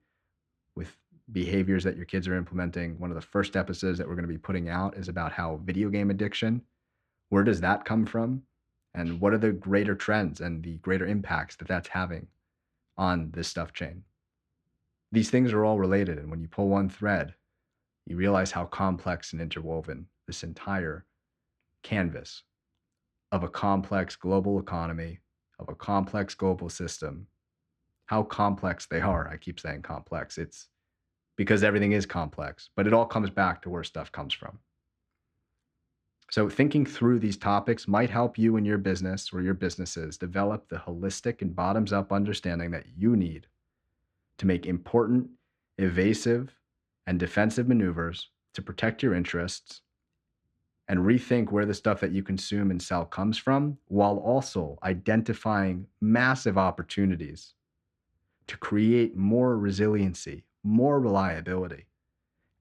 with behaviors that your kids are implementing. One of the first episodes that we're gonna be putting out is about how video game addiction, where does that come from? And what are the greater trends and the greater impacts that that's having on this stuff chain? These things are all related. And when you pull one thread, you realize how complex and interwoven this entire canvas of a complex global economy, of a complex global system, how complex they are. I keep saying complex, it's because everything is complex, but it all comes back to where stuff comes from. So, thinking through these topics might help you and your business or your businesses develop the holistic and bottoms up understanding that you need. To make important, evasive, and defensive maneuvers to protect your interests and rethink where the stuff that you consume and sell comes from, while also identifying massive opportunities to create more resiliency, more reliability,